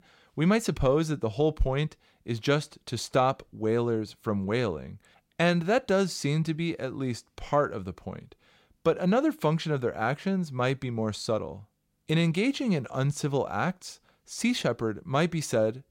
we might suppose that the whole point is just to stop whalers from whaling and that does seem to be at least part of the point but another function of their actions might be more subtle. In engaging in uncivil acts, Sea Shepherd might be said